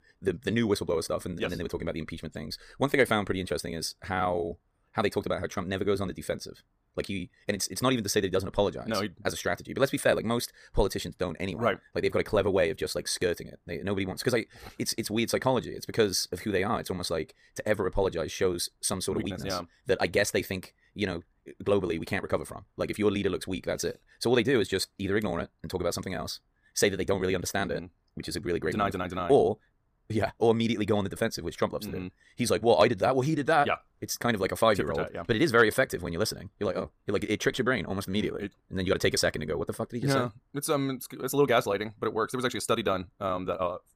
the the new whistleblower stuff and, yes. and then they were talking about the impeachment things. One thing I found pretty interesting is how how they talked about how Trump never goes on the defensive, like he and it's it's not even to say that he doesn't apologize. No, he, as a strategy. But let's be fair, like most politicians don't anyway. Right. Like they've got a clever way of just like skirting it. They nobody wants because I, it's it's weird psychology. It's because of who they are. It's almost like to ever apologize shows some sort weakness, of weakness yeah. that i guess they think you know globally we can't recover from like if your leader looks weak that's it so all they do is just either ignore it and talk about something else say that they don't really understand it mm. which is a really great deny, deny, deny. or yeah or immediately go on the defensive which trump loves mm-hmm. to do he's like well i did that well he did that yeah it's kind of like a five year old. But it is very effective when you're listening. You're like, oh, you're like, it, it tricks your brain almost immediately. Mm, it, and then you got to take a second and go, what the fuck did he just yeah, say? It's, um, it's, it's a little gaslighting, but it works. There was actually a study done um, that